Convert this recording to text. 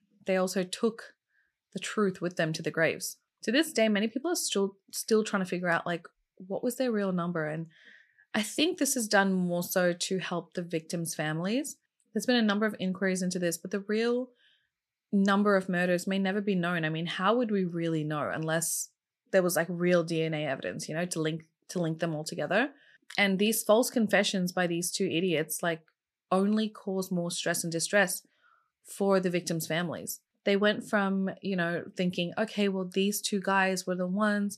they also took the truth with them to the graves. To this day, many people are still still trying to figure out like what was their real number. And I think this is done more so to help the victims' families. There's been a number of inquiries into this, but the real number of murders may never be known. I mean, how would we really know unless there was like real DNA evidence, you know, to link to link them all together and these false confessions by these two idiots like only cause more stress and distress for the victims families they went from you know thinking okay well these two guys were the ones